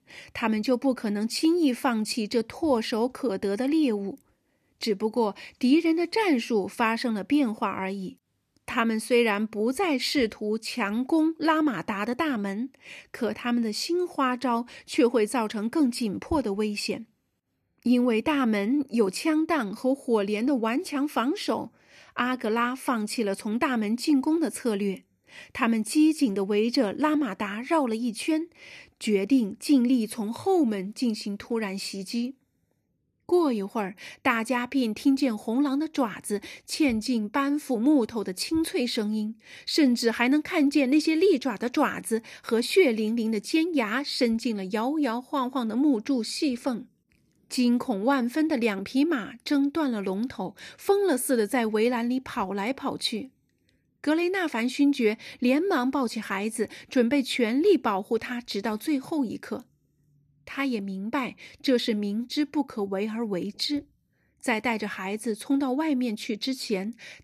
，他们就不可能轻易放弃这唾手可得的猎物。只不过敌人的战术发生了变化而已。他们虽然不再试图强攻拉马达的大门，可他们的新花招却会造成更紧迫的危险，因为大门有枪弹和火镰的顽强防守。阿格拉放弃了从大门进攻的策略。他们机警地围着拉玛达绕了一圈，决定尽力从后门进行突然袭击。过一会儿，大家便听见红狼的爪子嵌进班斧木头的清脆声音，甚至还能看见那些利爪的爪子和血淋淋的尖牙伸进了摇摇晃晃的木柱细缝。惊恐万分的两匹马挣断了龙头，疯了似的在围栏里跑来跑去。格雷纳凡勋爵连忙抱起孩子，准备全力保护他，直到最后一刻。他也明白这是明知不可为而为之。在带着孩子冲到外面去之前